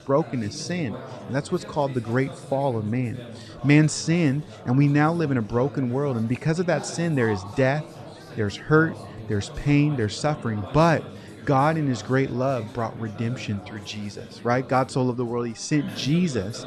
brokenness, sin. And that's what's called the great fall of man. Man sinned, and we now live in a broken world. And because of that sin, there is death there's hurt there's pain there's suffering but god in his great love brought redemption through jesus right god soul of the world he sent jesus